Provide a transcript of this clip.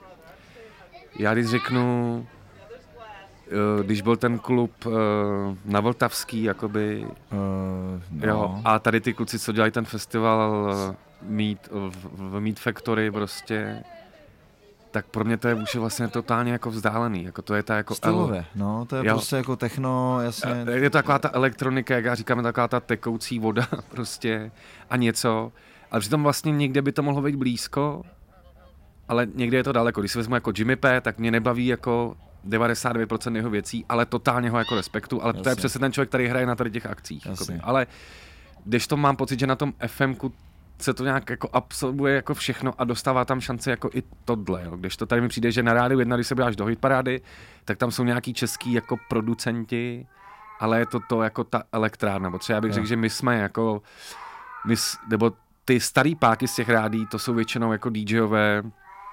já když řeknu když byl ten klub na Voltavský jakoby uh, no. jo, a tady ty kluci, co dělají ten festival v meet, Meat Factory prostě tak pro mě to je vůše vlastně totálně jako vzdálený, jako to je ta jako... no, to je Jal. prostě jako techno, jasně... Je to taková ta elektronika, jak já říkám, taková ta tekoucí voda prostě a něco, ale přitom vlastně někde by to mohlo být blízko, ale někde je to daleko. Když si vezmu jako Jimmy P, tak mě nebaví jako 99% jeho věcí, ale totálně ho jako respektu, ale jasně. to je přesně ten člověk, který hraje na tady těch akcích, jako by. ale když to mám pocit, že na tom FMku, se to nějak jako absolvuje jako všechno a dostává tam šance jako i tohle, když to tady mi přijde, že na rádiu jedna, se bráš až parády, tak tam jsou nějaký český jako producenti, ale je to to jako ta elektrárna, Bo třeba bych jo. řekl, že my jsme jako, my, nebo ty starý páky z těch rádí, to jsou většinou jako DJové,